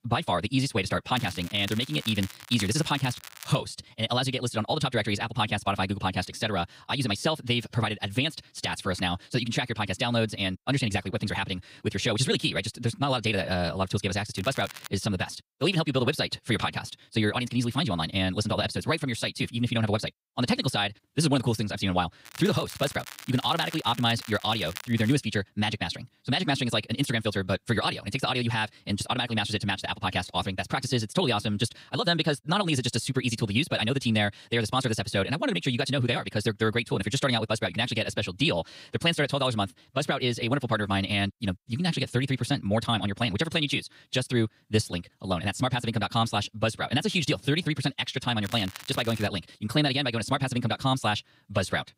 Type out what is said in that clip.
by far the easiest way to start podcasting, and they're making it even easier. This is a podcast. Host and it allows you to get listed on all the top directories Apple Podcasts, Spotify, Google Podcasts, etc. I use it myself. They've provided advanced stats for us now so that you can track your podcast downloads and understand exactly what things are happening with your show, which is really key, right? Just there's not a lot of data that uh, a lot of tools give us access to. And Buzzsprout is some of the best. They'll even help you build a website for your podcast so your audience can easily find you online and listen to all the episodes right from your site, too, if, even if you don't have a website. On the technical side, this is one of the coolest things I've seen in a while. Through the host, Buzzsprout, you can automatically optimize your audio through their newest feature, Magic Mastering. So, Magic Mastering is like an Instagram filter, but for your audio, and it takes the audio you have and just automatically masters it to match the Apple Podcast authoring best practices. It's totally awesome. Just, I love them because not only is it just a super easy tool to use, but I know the team there. They are the sponsor of this episode, and I wanted to make sure you got to know who they are because they're they're a great tool. And if you're just starting out with Buzzsprout, you can actually get a special deal. Their plans start at twelve dollars a month buzzsprout is a wonderful partner of mine and you know you can actually get 33% more time on your plan whichever plan you choose just through this link alone and that's smartpassiveincome.com slash buzzsprout and that's a huge deal 33% extra time on your plan just by going through that link you can claim that again by going to smartpassiveincome.com slash buzzsprout